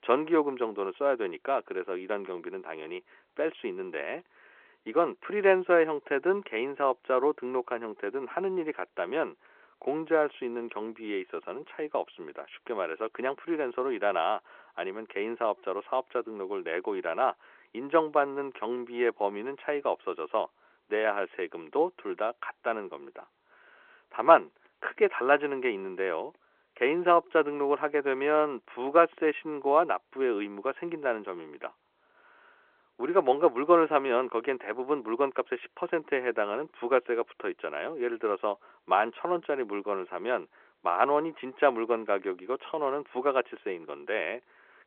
전기요금 정도는 써야 되니까 그래서 이런 경비는 당연히 뺄수 있는데 이건 프리랜서의 형태든 개인사업자로 등록한 형태든 하는 일이 같다면 공제할 수 있는 경비에 있어서는 차이가 없습니다. 쉽게 말해서 그냥 프리랜서로 일하나 아니면 개인사업자로 사업자 등록을 내고 일하나 인정받는 경비의 범위는 차이가 없어져서 내야 할 세금도 둘다 같다는 겁니다. 다만, 크게 달라지는 게 있는데요. 개인사업자 등록을 하게 되면 부가세 신고와 납부의 의무가 생긴다는 점입니다. 우리가 뭔가 물건을 사면 거기엔 대부분 물건값에 10%에 해당하는 부가세가 붙어 있잖아요. 예를 들어서 11,000원짜리 물건을 사면 10,000원이 진짜 물건 가격이고 1,000원은 부가가치세인 건데